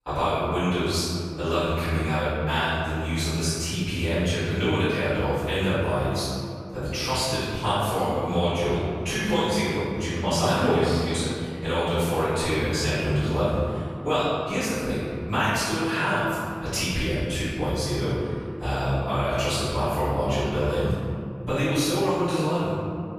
about Windows 11 coming out and the news of this TPM chip that no one had heard of in their lives, the Trusted Platform Module 2.0, which you must of have on your computer in order for it to accept Windows 11. Well, here's the thing Macs don't have a TPM 2.0, um, or a Trusted Platform Module built in, but they will still run Windows 11.